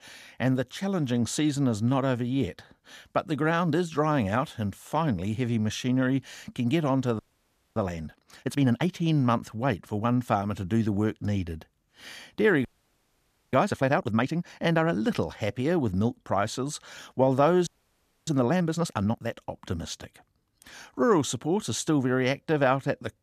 and the challenging season is not over yet but the ground is drying out and finally heavy machinery can get onto the land it's been an eighteen month wait for one farmer to do the work needed dairy guys are flat out with mating and are a little happier with milk prices while those in the lamb business are not that optimistic rural support is still very active out at the